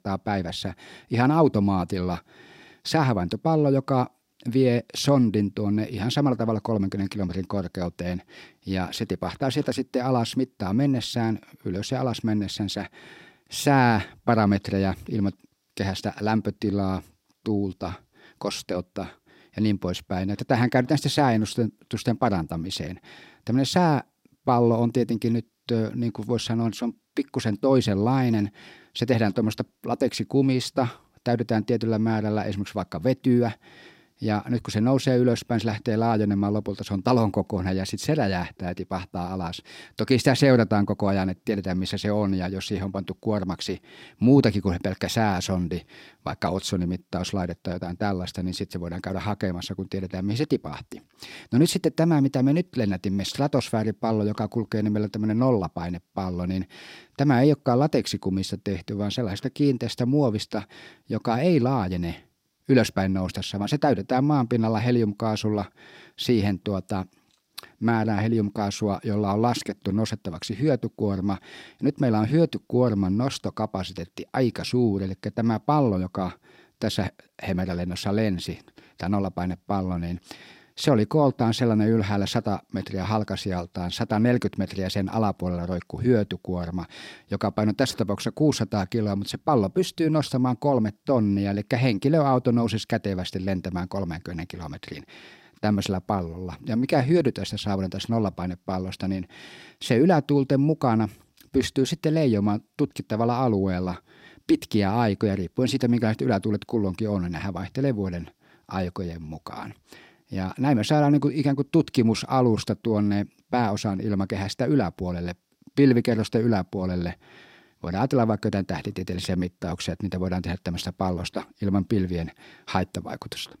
päivässä ihan automaatilla. Säähavaintopallo, joka vie sondin tuonne ihan samalla tavalla 30 kilometrin korkeuteen ja se tipahtaa sieltä sitten alas mittaa mennessään, ylös ja alas mennessänsä sääparametreja ilmakehästä lämpötilaa, tuulta, kosteutta ja niin poispäin. Että tätähän käytetään sitten sääennustusten parantamiseen. Tämmöinen sääpallo on tietenkin nyt, niin kuin voisi sanoa, että se on pikkusen toisenlainen. Se tehdään tuommoista lateksikumista, täytetään tietyllä määrällä esimerkiksi vaikka vetyä, ja nyt kun se nousee ylöspäin, se lähtee laajenemaan lopulta, se on talon kokona, ja sitten se räjähtää ja tipahtaa alas. Toki sitä seurataan koko ajan, että tiedetään missä se on ja jos siihen on pantu kuormaksi muutakin kuin pelkkä sääsondi, vaikka otsonimittaus laitetta tai jotain tällaista, niin sitten se voidaan käydä hakemassa, kun tiedetään mihin se tipahti. No nyt sitten tämä, mitä me nyt lennätimme, stratosfääripallo, joka kulkee nimellä tämmöinen nollapainepallo, niin tämä ei olekaan lateksikumista tehty, vaan sellaista kiinteästä muovista, joka ei laajene ylöspäin nostassa, vaan se täytetään maanpinnalla heliumkaasulla siihen tuota määrää heliumkaasua, jolla on laskettu nostettavaksi hyötykuorma. nyt meillä on hyötykuorman nostokapasiteetti aika suuri, eli tämä pallo, joka tässä hemerälennossa lensi, tämä nollapainepallo, niin se oli kooltaan sellainen ylhäällä 100 metriä halkasijaltaan, 140 metriä sen alapuolella roikku hyötykuorma, joka painoi tässä tapauksessa 600 kiloa, mutta se pallo pystyy nostamaan kolme tonnia, eli henkilöauto nousi kätevästi lentämään 30 kilometriin tämmöisellä pallolla. Ja mikä hyödy tästä saavuuden tässä nollapainepallosta, niin se ylätulten mukana pystyy sitten leijomaan tutkittavalla alueella pitkiä aikoja, riippuen siitä, minkälaiset ylätuulet kulloinkin on, ja vaihtelee vuoden aikojen mukaan. Ja näin me saadaan niin kuin ikään kuin tutkimusalusta tuonne pääosan ilmakehästä yläpuolelle, pilvikerrosta yläpuolelle. Voidaan ajatella vaikka jotain tähditieteellisiä mittauksia, että niitä voidaan tehdä tämmöistä pallosta ilman pilvien haittavaikutusta.